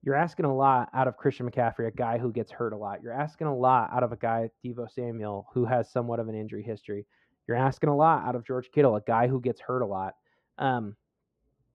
you're asking a lot out of Christian McCaffrey, a guy who gets hurt a lot. You're asking a lot out of a guy, Devo Samuel, who has somewhat of an injury history. You're asking a lot out of George Kittle, a guy who gets hurt a lot. Um,